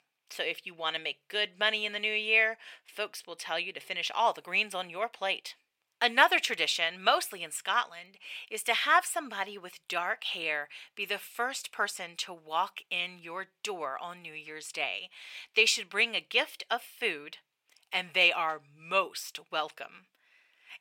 So, if you want to make good money in the New Year, folks will tell you to finish all the greens on your plate. Another tradition, mostly in Scotland, is to have somebody with dark hair be the first person to walk in your door on New Year's Day. They should bring a gift of food, and they are most welcome.